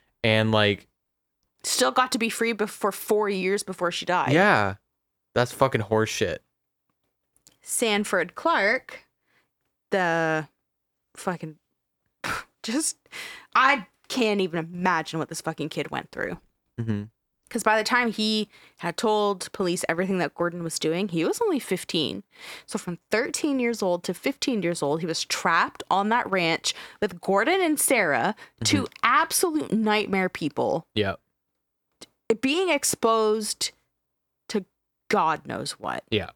and like still got to be free before four years before she died. Yeah. That's fucking horse shit. Sanford Clark, the fucking. Just. I can't even imagine what this fucking kid went through. Because mm-hmm. by the time he had told police everything that Gordon was doing, he was only 15. So from 13 years old to 15 years old, he was trapped on that ranch with Gordon and Sarah, mm-hmm. two absolute nightmare people. Yep. T- being exposed. God knows what.